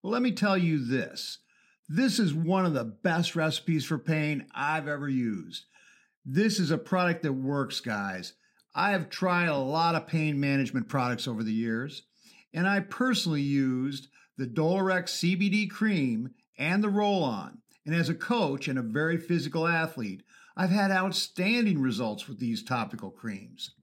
let me tell you this. This is one of the best recipes for pain I've ever used. This is a product that works, guys. I have tried a lot of pain management products over the years, and I personally used the Dolorex CBD cream and the roll on. And as a coach and a very physical athlete, I've had outstanding results with these topical creams.